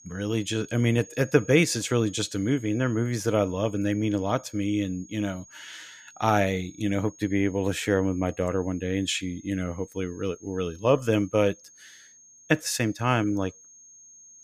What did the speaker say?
really just—I mean, at, at the base, it's really just a movie, and they're movies that I love, and they mean a lot to me. And you know, I, you know, hope to be able to share them with my daughter one day, and she, you know, hopefully, will really will really love them. But at the same time, like,